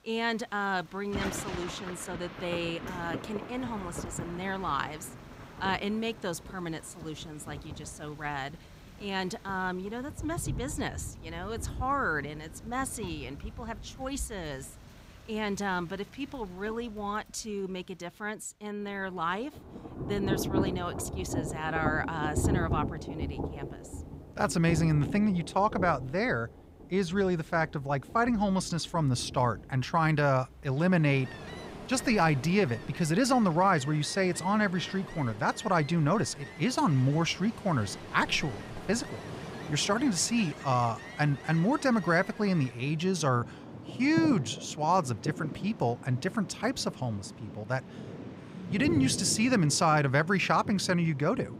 and uh, bring them solutions so that they uh, can end homelessness in their lives uh, and make those permanent solutions, like you just so read. And um, you know that's messy business. You know it's hard and it's messy, and people have choices. And um, but if people really want to make a difference in their life. Then there's really no excuses at our uh, Center of Opportunity campus. That's amazing, and the thing that you talk about there is really the fact of like fighting homelessness from the start and trying to eliminate just the idea of it, because it is on the rise. Where you say it's on every street corner, that's what I do notice. It is on more street corners, actually, and physically, right. you're starting to see, uh, and and more demographically, in the ages, are huge swaths of different people and different types of homeless people that. You didn't used to see them inside of every shopping center you go to, right.